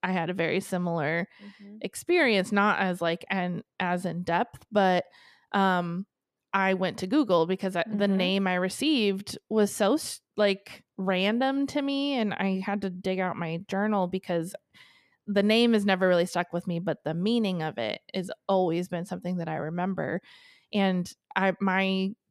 i had a very similar mm-hmm. experience not as like and as in depth but um I went to Google because mm-hmm. the name I received was so like random to me, and I had to dig out my journal because the name has never really stuck with me. But the meaning of it has always been something that I remember. And I, my